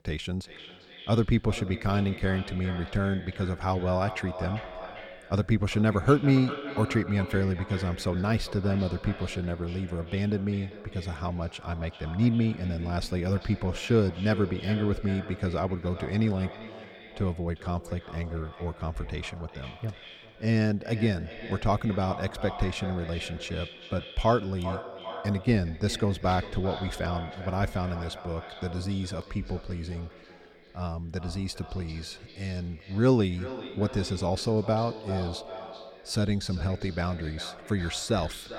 Other people should be kind and caring to me in return because of how well I treat them. Other people should never hurt me or treat me unfairly because I'm so nice to them. Other people should never leave or abandon me because of how much I make them need me. And then lastly, other people should never be angry with me because I would go to any length to avoid conflict anger or confrontation with them yep. and again we're talking about expectation and relationship but partly and again this goes back to what we found what i found in this book the disease of people pleasing um, the disease to please and really what this is also about is setting some healthy boundaries for yourself